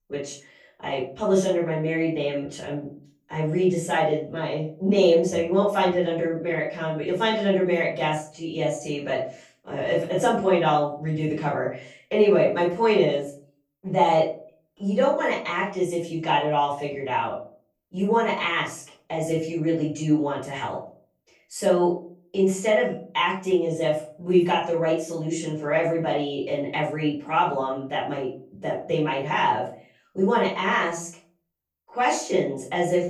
which I published under my married name, which I'm, I re decided my name. So you won't find it under Merit Con, but you'll find it under Merit Guest, G E S T. But uh, if, at some point, I'll redo the cover. Anyway, my point is that you don't want to act as if you've got it all figured out. You want to ask as if you really do want to help. So instead of, Acting as if we've got the right solution for everybody in every problem that might that they might have. We want to ask questions as if